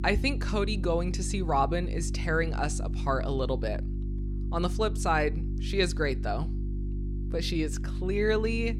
i think cody going to see robin is tearing us apart a little bit on the flip side she is great though. But she is clearly